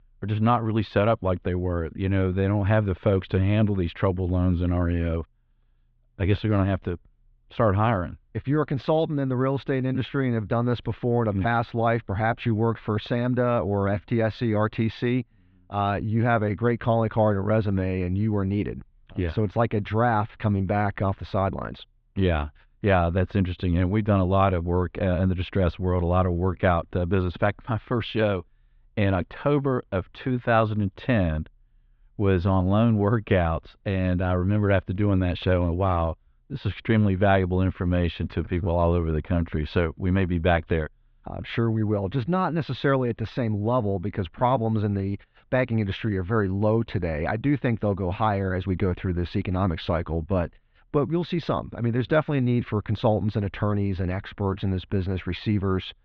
uh, are just not really set up like they were you know they don't have the folks to handle these troubled loans in REO. I guess we are going to have to start hiring. If you're a consultant in the real estate industry and have done this before in a mm-hmm. past life, perhaps you worked for SAMDA or FTSC, RTC, uh, you have a great calling card and resume and you are needed. Yeah. So it's like a draft coming back off the sidelines. Yeah, yeah, that's interesting. And we've done a lot of work uh, in the distress world, a lot of workout uh, business. In fact, my first show in October of 2010 was on loan workouts and I remember after doing that show and wow, this is extremely valuable information to people all over the country. So we may be back there. I'm sure we will. Just not necessarily at the same level because problems in the banking industry are very low today. I do think they'll go higher as we go through this economic cycle, but but we'll see some. I mean there's definitely a need for consultants and attorneys and experts in this business, receivers,